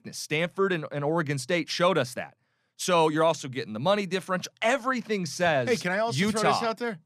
Stanford and, and Oregon State showed us that. So you're also getting the money differential. Everything says. Hey, can I also Utah. throw this out there?